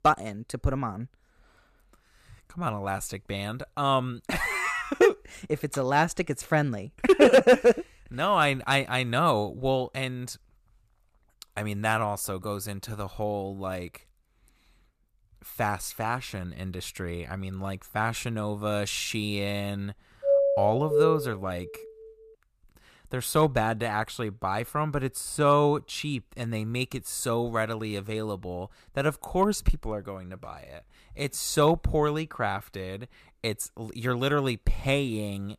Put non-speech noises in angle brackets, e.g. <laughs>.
button to put them on. Come on elastic band. Um <laughs> If it's elastic, it's friendly. <laughs> no, I, I, I know. Well, and I mean that also goes into the whole like fast fashion industry. I mean, like Fashion Nova, Shein, all of those are like they're so bad to actually buy from but it's so cheap and they make it so readily available that of course people are going to buy it it's so poorly crafted it's you're literally paying